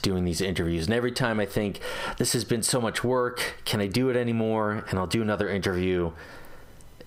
doing these interviews. And every time I think, this has been so much work, can I do it anymore? And I'll do another interview.